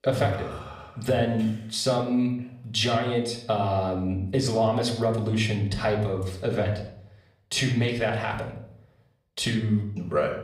effective than some giant um islamist revolution type of event to make that happen to right